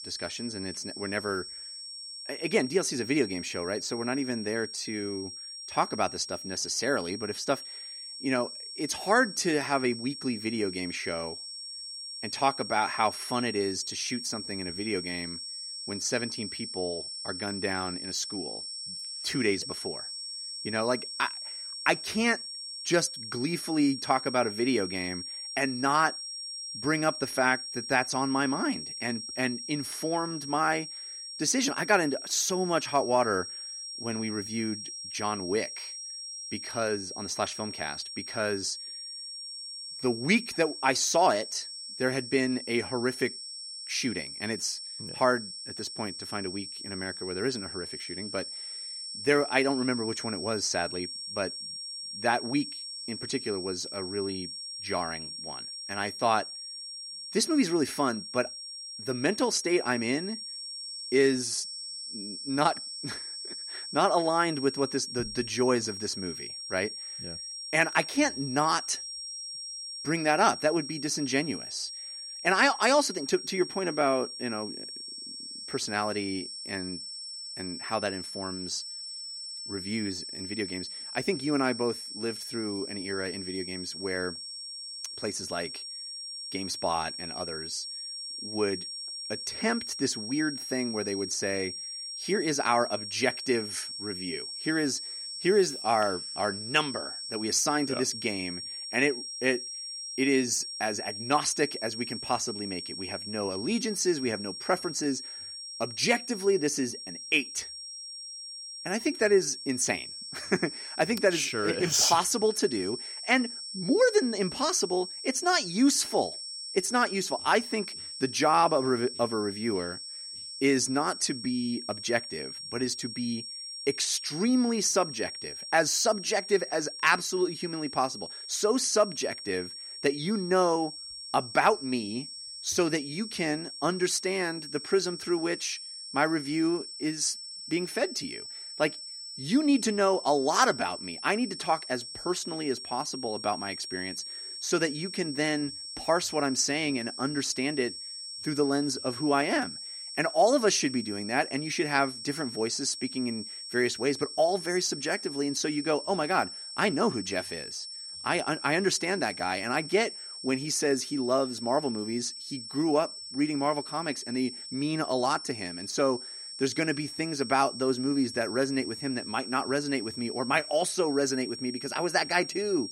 discussions, and it's we're never again dlc is a video game show right so we're not even there to talk about this stuff necessarily but if stuff you know it's hard to have a weekly video game show and talk about how fun it is to shoot something in a video game when 17 people are gunned down in a school two days before you know like i i can't just gleefully talk about a video game and not bring up the fact that that's on my mind and and informed my Decision. I got into so much hot water when we reviewed John Wick because on the Slash Filmcast, because the week that I saw it, there had been a horrific shooting. And it's yeah. hard at this point to find a week in America where there isn't a horrific shooting. But there I don't remember which one it was, sadly, but that week in particular was a really jarring one. And I thought, this movie's really fun, but the mental state I'm in is not, not aligned with what this the the joys of this movie, right? Yeah. And I can't not bring that up. That would be disingenuous. And I I also think to to your point about you know personality and and how that informs reviews in video games, I think you and I both lived through an era in video games where places like GameSpot and others would Attempt this weird thing where they would say, here is our objective review. Here is here is our our number that we assign to yep. this game, and it it it is as agnostic as we can possibly make it. We have no allegiances, we have no preferences. Objectively, this is an eight. And I think that is insane. I think that is sure impossible is. to do, and more than impossible, it's not useful. It's not useful. I think the job of a, rev- of a reviewer is not to be objective, but is to be extremely subjective, as subjective as absolutely humanly possible. So subjective that you know about me so that you can understand the prism through which my review is being fed to you. Like, you need to know a lot about me. I need to talk as personally as possible about my experience so that you can then parse what i'm saying and understand it through the lens of who i am. And all of us should be doing that and you should have different voices speaking in various ways but all very subjectively and so you go, "Oh my god, i know who Jeff is. I i understand that guy and i get when he says he loves Marvel movies, he grew up reading Marvel comics and they mean a lot to him." And so there's going to be things about those movies that resonate with him that might not resonate with me or might also resonate with me because i was that guy too